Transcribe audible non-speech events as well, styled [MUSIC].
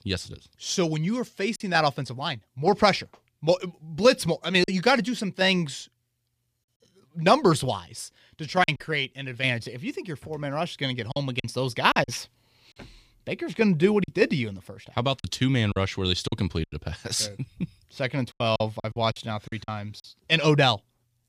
Yes, it is. So when you are facing that offensive line, more pressure, more, blitz more. I mean, you got to do some things numbers wise to try and create an advantage. If you think your four man rush is going to get home against those guys baker's going to do what he did to you in the first half how about the two-man rush where they still completed a pass [LAUGHS] okay. second and 12 i've watched now three times and odell